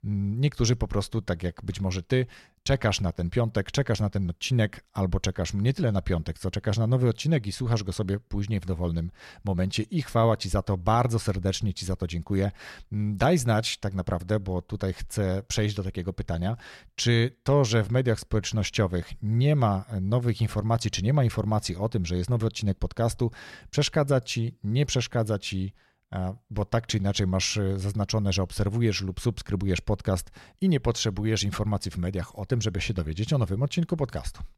Niektórzy po prostu tak jak być może ty, czekasz na ten piątek, czekasz na ten odcinek, albo czekasz nie tyle na piątek, co czekasz na nowy odcinek i słuchasz go sobie później w dowolnym momencie i chwała ci za to, bardzo serdecznie ci za to dziękuję. Daj znać tak naprawdę, bo tutaj chcę przejść do takiego pytania, czy to, że w mediach społecznościowych nie ma nowych informacji, czy nie ma informacji o tym, że jest nowy odcinek pod Podcastu, przeszkadza ci, nie przeszkadza ci, bo tak czy inaczej masz zaznaczone, że obserwujesz lub subskrybujesz podcast i nie potrzebujesz informacji w mediach o tym, żeby się dowiedzieć o nowym odcinku podcastu.